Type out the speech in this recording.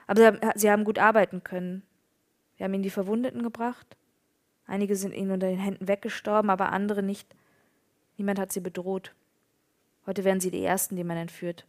aber sie haben gut arbeiten können. Wir haben ihnen die Verwundeten gebracht. Einige sind ihnen unter den Händen weggestorben, aber andere nicht. Niemand hat sie bedroht. Heute werden sie die Ersten, die man entführt.